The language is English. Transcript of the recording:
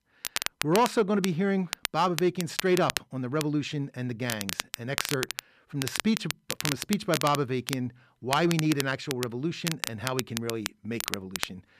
We're also going to be hearing Bob Avakian straight up on the revolution and the gangs, an excerpt from, the speech, from a speech by Bob Avakian, Why We Need an Actual Revolution and How We Can Really Make Revolution.